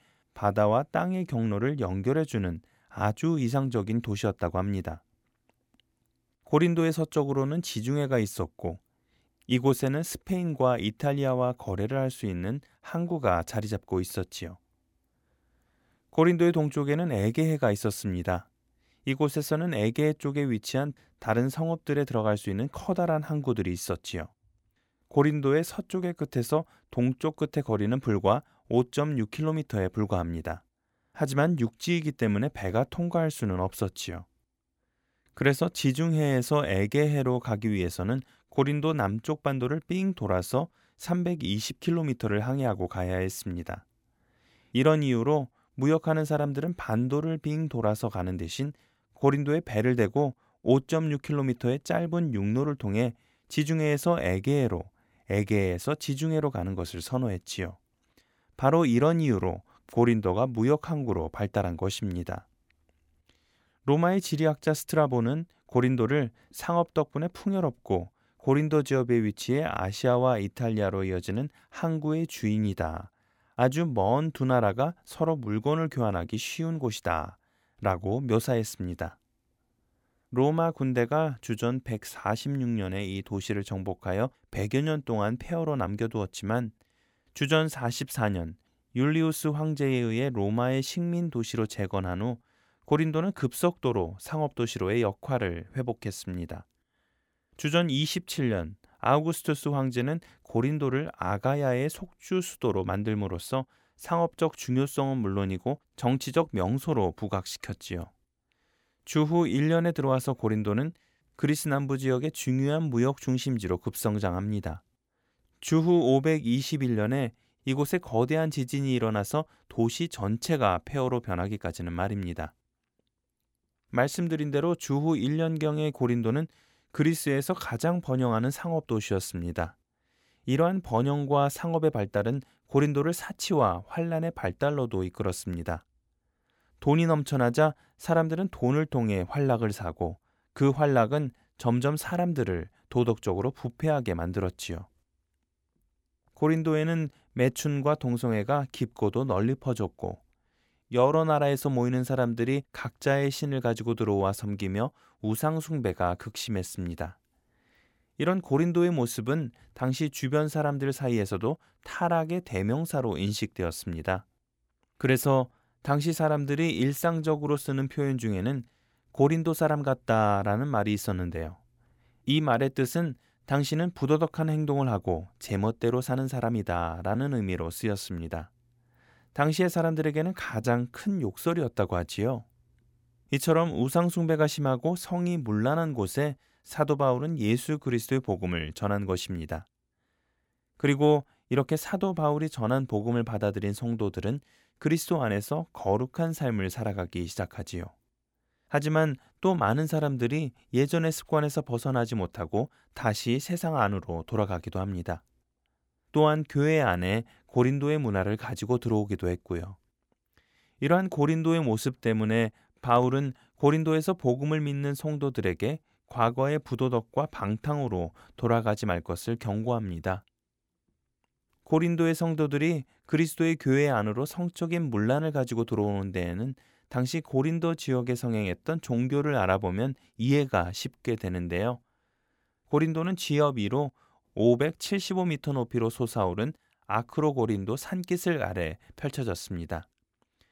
바다와 땅의 경로를 연결해주는 아주 이상적인 도시였다고 합니다. 고린도의 서쪽으로는 지중해가 있었고, 이곳에는 스페인과 이탈리아와 거래를 할수 있는 항구가 자리 잡고 있었지요. 고린도의 동쪽에는 에게해가 있었습니다. 이곳에서는 에게해 쪽에 위치한 다른 성읍들에 들어갈 수 있는 커다란 항구들이 있었지요. 고린도의 서쪽의 끝에서 동쪽 끝에 거리는 불과 5.6km에 불과합니다. 하지만 육지이기 때문에 배가 통과할 수는 없었지요. 그래서 지중해에서 에게해로 가기 위해서는 고린도 남쪽 반도를 삥 돌아서 320km를 항해하고 가야했습니다. 이런 이유로 무역하는 사람들은 반도를 삥 돌아서 가는 대신 고린도의 배를 대고 5.6km의 짧은 육로를 통해 지중해에서 에게해로, 에게해에서 지중해로 가는 것을 선호했지요. 바로 이런 이유로 고린도가 무역항구로 발달한 것입니다. 로마의 지리학자 스트라보는 고린도를 상업 덕분에 풍요롭고 고린도 지역의 위치에 아시아와 이탈리아로 이어지는 항구의 주인이다. 아주 먼두 나라가 서로 물건을 교환하기 쉬운 곳이다. 라고 묘사했습니다. 로마 군대가 주전 146년에 이 도시를 정복하여 100여 년 동안 폐허로 남겨두었지만, 주전 44년 율리우스 황제에 의해 로마의 식민 도시로 재건한 후 고린도는 급속도로 상업 도시로의 역할을 회복했습니다. 주전 27년 아우구스투스 황제는 고린도를 아가야의 속주 수도로 만들므로써 상업적 중요성은 물론이고 정치적 명소로 부각시켰지요. 주후 1년에 들어와서 고린도는 그리스 남부 지역의 중요한 무역 중심지로 급성장합니다. 주후 521년에 이곳에 거대한 지진이 일어나서 도시 전체가 폐허로 변하기까지는 말입니다. 말씀드린 대로 주후 1년경의 고린도는 그리스에서 가장 번영하는 상업 도시였습니다. 이러한 번영과 상업의 발달은 고린도를 사치와 환란의 발달로도 이끌었습니다. 돈이 넘쳐나자 사람들은 돈을 통해 환락을 사고 그 환락은 점점 사람들을 도덕적으로 부패하게 만들었지요. 고린도에는 매춘과 동성애가 깊고도 널리 퍼졌고 여러 나라에서 모이는 사람들이 각자의 신을 가지고 들어와 섬기며 우상숭배가 극심했습니다. 이런 고린도의 모습은 당시 주변 사람들 사이에서도 타락의 대명사로 인식되었습니다. 그래서 당시 사람들이 일상적으로 쓰는 표현 중에는 고린도 사람 같다 라는 말이 있었는데요. 이 말의 뜻은 당신은 부도덕한 행동을 하고 제멋대로 사는 사람이다 라는 의미로 쓰였습니다. 당시의 사람들에게는 가장 큰 욕설이었다고 하지요. 이처럼 우상숭배가 심하고 성이 문란한 곳에 사도 바울은 예수 그리스도의 복음을 전한 것입니다. 그리고 이렇게 사도 바울이 전한 복음을 받아들인 성도들은 그리스도 안에서 거룩한 삶을 살아가기 시작하지요. 하지만 또 많은 사람들이 예전의 습관에서 벗어나지 못하고 다시 세상 안으로 돌아가기도 합니다. 또한 교회 안에 고린도의 문화를 가지고 들어오기도 했고요. 이러한 고린도의 모습 때문에 바울은 고린도에서 복음을 믿는 성도들에게 과거의 부도덕과 방탕으로 돌아가지 말 것을 경고합니다. 고린도의 성도들이 그리스도의 교회 안으로 성적인 문란을 가지고 들어오는 데에는 당시 고린도 지역에 성행했던 종교를 알아보면 이해가 쉽게 되는데요. 고린도는 지역 위로 575m 높이로 솟아오른 아크로고린도 산깃을 아래 펼쳐졌습니다.